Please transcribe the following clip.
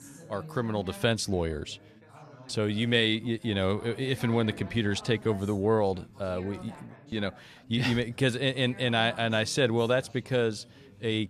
are criminal defense lawyers. So you may, you know, if and when the computers take over the world, uh, we, you know, you because and and I and I said, well, that's because a